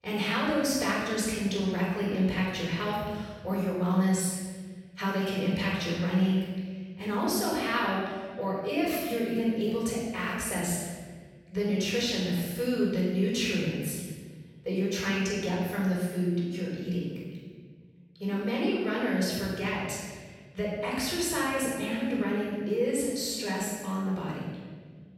and how those factors can directly impact your health or your wellness, how they can impact your running. And also, how or if you're even able to access the nutrition, the food, the nutrients that you're trying to get from the food you're eating. You know, many runners forget that exercise and running is stress on the body.